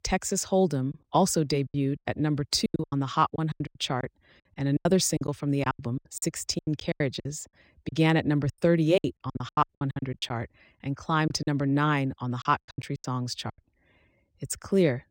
Texas Hold'em also debuted at number two on the Hot 100 chart, and another single from the album, 16 Carriages, Began at number 38 on the Hot 100 chart and climbed to number 9 on the Hot Country Songs chart. It's clear